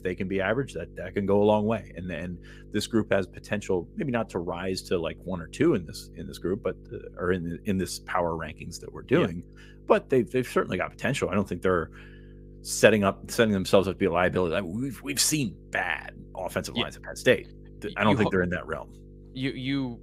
they can be average, that, that can go a long way. And then this group has potential, maybe not to rise to like one or two in this in this group, but the, or in the, in this power rankings that we're doing. Yeah. But they've, they've certainly got potential. I don't think they're setting up setting themselves up to be a liability. We've we've seen bad offensive yeah. lines at Penn State. I don't you, think you, they're in that realm. You you.